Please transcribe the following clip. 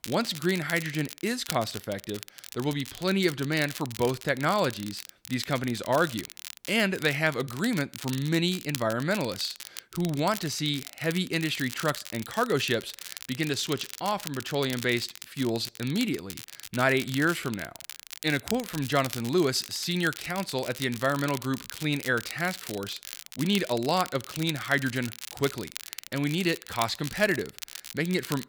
Once green hydrogen is cost effective, there will be plenty of demand for both technologies, these companies argue. And they have agreement from many environmentalists who want to see heavy industry trucks and cargo ships begin to switch off from petroleum based fuels immediately, not eight years from now. In a quote from Jonathan Lewis, senior counsel at the environmental group Clean Air Task Force, we need a lot of clean hydrogen quickly, and we need it cost competitive. Making it from